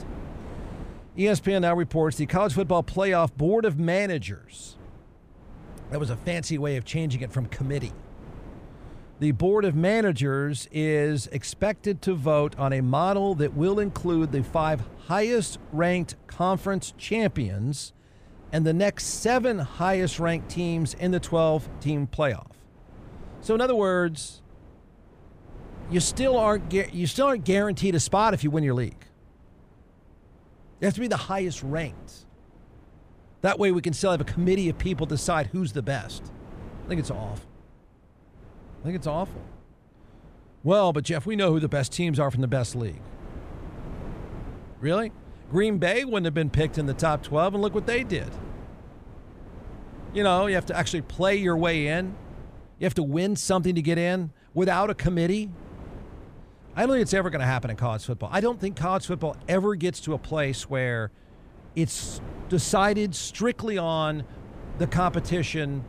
espn now reports the college football playoff board of managers that was a fancy way of changing it from committee the board of managers is expected to vote on a model that will include the five highest ranked conference champions and the next seven highest ranked teams in the 12 team playoff. So, in other words, you still aren't, you still aren't guaranteed a spot if you win your league. You have to be the highest ranked. That way, we can still have a committee of people decide who's the best. I think it's awful. I think it's awful. Well, but Jeff, we know who the best teams are from the best league. Really? Green Bay wouldn't have been picked in the top 12, and look what they did. You know, you have to actually play your way in, you have to win something to get in without a committee. I don't think it's ever going to happen in college football. I don't think college football ever gets to a place where it's decided strictly on the competition